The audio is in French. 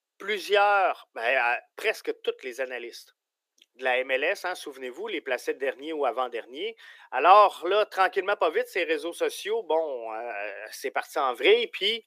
plusieurs, ben, presque toutes les analystes de la MLS, hein, souvenez-vous, les placettes derniers ou avant dernier. Alors, là, tranquillement, pas vite, ces réseaux sociaux, bon, euh, c'est parti en vrai, puis